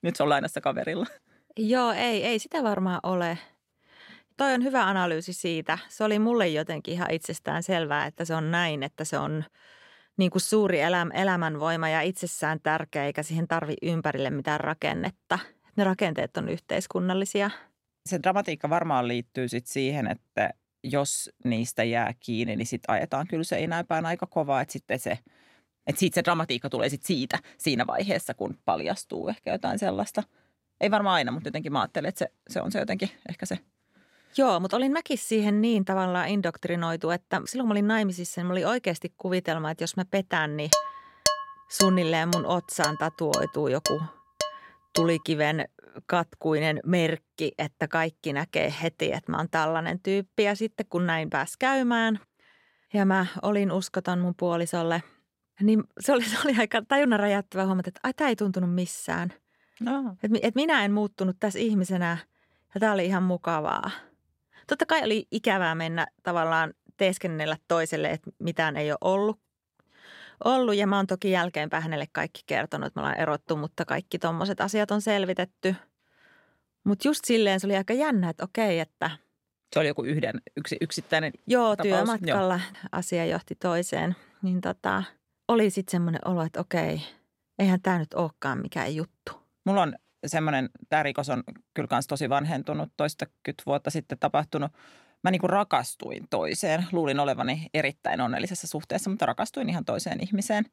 Nyt se on lainassa kaverilla. Joo, ei ei sitä varmaan ole. Toi on hyvä analyysi siitä. Se oli mulle jotenkin ihan itsestään selvää, että se on näin, että se on niin kuin suuri elämänvoima ja itsessään tärkeä, eikä siihen tarvi ympärille mitään rakennetta. Ne rakenteet on yhteiskunnallisia. Se dramatiikka varmaan liittyy sit siihen, että jos niistä jää kiinni, niin sitten ajetaan. Kyllä se ei päin aika kovaa, että sitten se... Että siitä se dramatiikka tulee sit siitä siinä vaiheessa, kun paljastuu ehkä jotain sellaista. Ei varmaan aina, mutta jotenkin mä ajattelen, että se, se on se jotenkin ehkä se. Joo, mutta olin mäkin siihen niin tavallaan indoktrinoitu, että silloin mä olin naimisissa. Niin mä olin oikeasti kuvitelma, että jos mä petän, niin suunnilleen mun otsaan tatuoituu joku tulikiven katkuinen merkki, että kaikki näkee heti, että mä oon tällainen tyyppi. Ja sitten kun näin pääsi käymään ja mä olin uskoton mun puolisolle. Niin se oli, se oli aika räjähtävä huomata, että ai, tämä ei tuntunut missään. No. Että et minä en muuttunut tässä ihmisenä ja tämä oli ihan mukavaa. Totta kai oli ikävää mennä tavallaan teeskennellä toiselle, että mitään ei ole ollut. ollut ja mä oon toki jälkeenpäin hänelle kaikki kertonut, että me ollaan erottu, mutta kaikki tuommoiset asiat on selvitetty. Mutta just silleen se oli aika jännä, että okei, että... Se oli joku yhden yksi, yksittäinen Joo, tapaus. työmatkalla joo. asia johti toiseen, niin tota oli sitten semmoinen olo, että okei, eihän tämä nyt olekaan mikään juttu. Mulla on semmoinen, tämä rikos on kyllä kans tosi vanhentunut, toista kyt vuotta sitten tapahtunut. Mä niinku rakastuin toiseen, luulin olevani erittäin onnellisessa suhteessa, mutta rakastuin ihan toiseen ihmiseen.